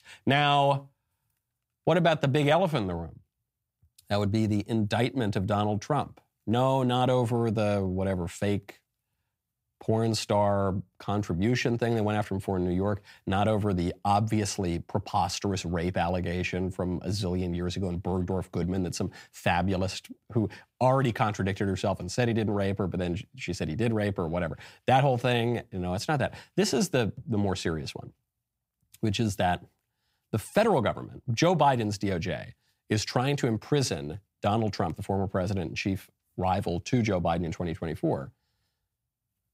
now what about the big elephant in the room that would be the indictment of donald trump no not over the whatever fake Porn star contribution thing they went after him for in New York, not over the obviously preposterous rape allegation from a zillion years ago in Bergdorf Goodman that some fabulist who already contradicted herself and said he didn't rape her, but then she said he did rape her, whatever. That whole thing, you know, it's not that. This is the the more serious one, which is that the federal government, Joe Biden's DOJ, is trying to imprison Donald Trump, the former president and chief rival to Joe Biden in 2024.